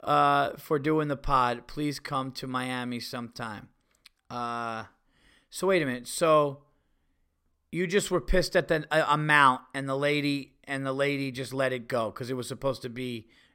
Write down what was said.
for doing the pod please come to miami sometime uh so wait a minute so you just were pissed at the uh, amount and the lady and the lady just let it go because it was supposed to be